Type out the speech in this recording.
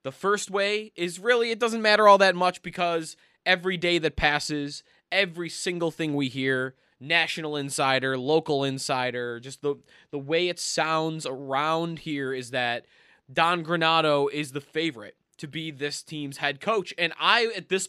The first way is really it doesn't matter all that much because every day that passes, every single thing we hear, national insider, local insider just the the way it sounds around here is that Don Granado is the favorite to be this team's head coach and I at this